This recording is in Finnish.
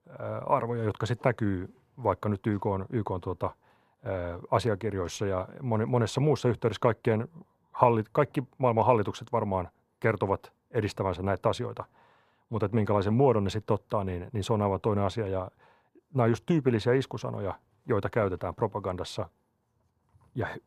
arvoja, jotka sitten näkyy vaikka nyt YK, on, YK on tuota, asiakirjoissa ja monessa muussa yhteydessä kaikki maailman hallitukset varmaan kertovat edistävänsä näitä asioita. Mutta et minkälaisen muodon ne sitten ottaa, niin se on aivan toinen asia. Ja nämä on just tyypillisiä iskusanoja, joita käytetään propagandassa ja